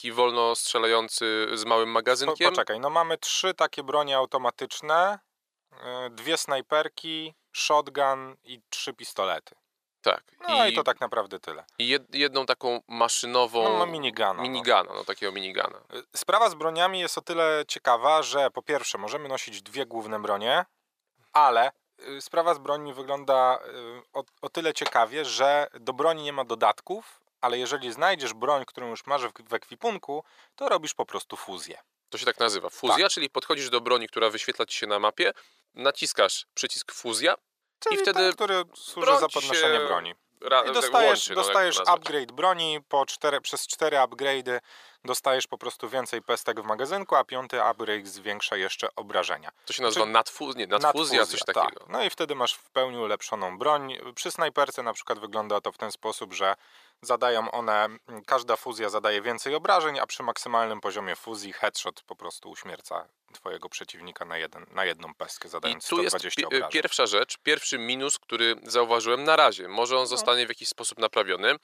wolno strzelający z małym magazynkiem. No po, poczekaj, no mamy trzy takie bronie automatyczne, dwie snajperki, shotgun i trzy pistolety. Tak. No i, i to tak naprawdę tyle. I jedną taką maszynową. No, no minigana. Minigana, no. no takiego minigana. Sprawa z broniami jest o tyle ciekawa, że po pierwsze możemy nosić dwie główne bronie, ale. Sprawa z broni wygląda o, o tyle ciekawie, że do broni nie ma dodatków, ale jeżeli znajdziesz broń, którą już masz w, w ekwipunku, to robisz po prostu fuzję. To się tak nazywa fuzja, tak. czyli podchodzisz do broni, która wyświetla ci się na mapie, naciskasz przycisk fuzja, czyli i wtedy. Ten, który służy broń za podnoszenie się... broni. I dostajesz łącznie, dostajesz no, upgrade broni. Po cztery, przez cztery upgrade dostajesz po prostu więcej pestek w magazynku, a piąty upgrade zwiększa jeszcze obrażenia. To się nazywa Zaczy... nadfuzja, coś Ta. takiego. No i wtedy masz w pełni ulepszoną broń. Przy snajperce na przykład wygląda to w ten sposób, że. Zadają one, każda fuzja zadaje więcej obrażeń, a przy maksymalnym poziomie fuzji headshot po prostu uśmierca twojego przeciwnika na, jeden, na jedną pęskę zadając I tu 120 jest pi- Pierwsza obrażeń. rzecz, pierwszy minus, który zauważyłem na razie, może on zostanie w jakiś sposób naprawiony,